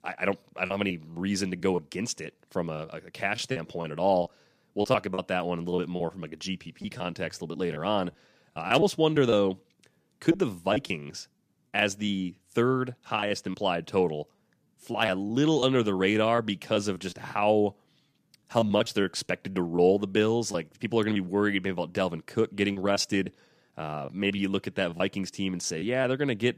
I, I don't. I don't have any reason to go against it from a, a cash standpoint at all. We'll talk about that one a little bit more from like a GPP context a little bit later on. Uh, I almost wonder though, could the Vikings, as the third highest implied total, fly a little under the radar because of just how how much they're expected to roll the Bills? Like people are going to be worried maybe about Delvin Cook getting rested uh maybe you look at that Vikings team and say yeah they're going to get